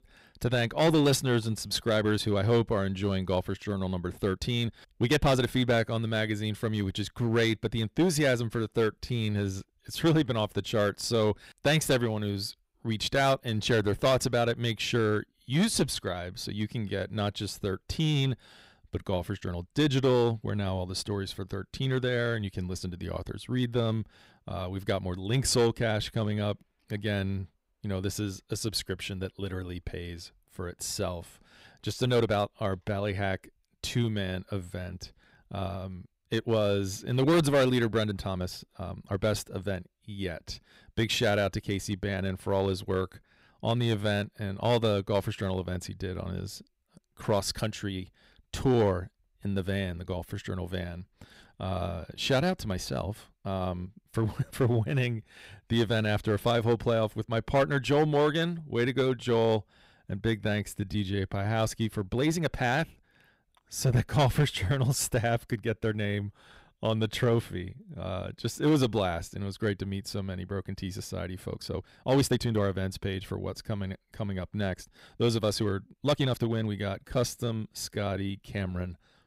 to thank all the listeners and subscribers who I hope are enjoying Golfers Journal number 13. We get positive feedback on the magazine from you, which is great. But the enthusiasm for the 13 has it's really been off the charts. So thanks to everyone who's. Reached out and shared their thoughts about it. Make sure you subscribe so you can get not just 13, but Golfers Journal Digital, where now all the stories for 13 are there, and you can listen to the authors read them. Uh, we've got more Link Soul Cash coming up. Again, you know this is a subscription that literally pays for itself. Just a note about our Ballyhack Two Man event. Um, it was, in the words of our leader Brendan Thomas, um, our best event yet big shout out to Casey Bannon for all his work on the event and all the golfers journal events he did on his cross country tour in the van the golfers journal van uh, shout out to myself um, for for winning the event after a five hole playoff with my partner Joel Morgan way to go Joel and big thanks to DJ Pihowski for blazing a path so that golfers journal staff could get their name on the trophy uh, just it was a blast and it was great to meet so many broken tea society folks so always stay tuned to our events page for what's coming, coming up next those of us who are lucky enough to win we got custom scotty cameron